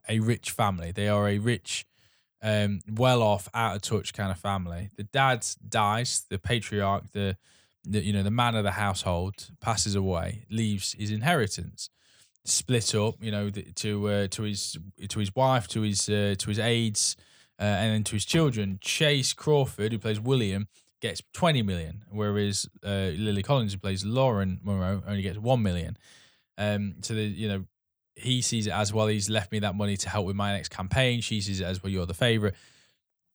a rich family. They are a rich, um, well-off, out-of-touch kind of family. The dad dies. The patriarch, the, the you know the man of the household, passes away. Leaves his inheritance split up. You know the, to uh, to his to his wife, to his uh, to his aides, uh, and then to his children. Chase Crawford, who plays William. Gets twenty million, whereas uh, Lily Collins, who plays Lauren Monroe, only gets one million. Um, so the you know he sees it as well. He's left me that money to help with my next campaign. She sees it as well. You're the favourite.